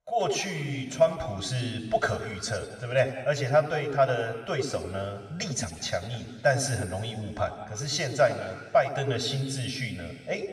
过去川普是不可预测，对不对？而且他对他的对手呢立场强硬，但是很容易误判。可是现在呢，拜登的新秩序呢，诶